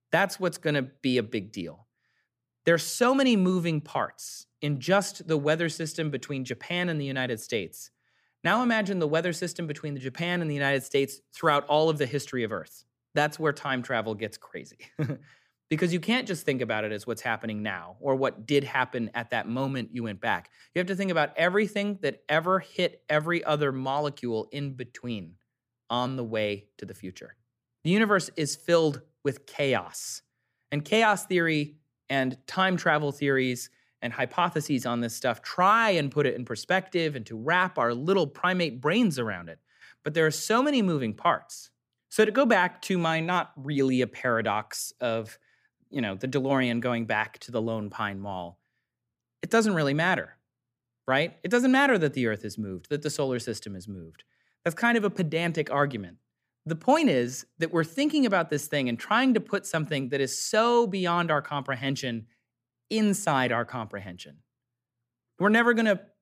That's what's going to be a big deal. There are so many moving parts in just the weather system between Japan and the United States. Now imagine the weather system between the Japan and the United States throughout all of the history of Earth. That's where time travel gets crazy. Because you can't just think about it as what's happening now or what did happen at that moment you went back. You have to think about everything that ever hit every other molecule in between on the way to the future. The universe is filled with chaos. And chaos theory and time travel theories and hypotheses on this stuff try and put it in perspective and to wrap our little primate brains around it. But there are so many moving parts. So to go back to my not really a paradox of you know, the DeLorean going back to the lone pine mall. It doesn't really matter, right? It doesn't matter that the Earth is moved, that the solar system is moved. That's kind of a pedantic argument. The point is that we're thinking about this thing and trying to put something that is so beyond our comprehension inside our comprehension. We're never going to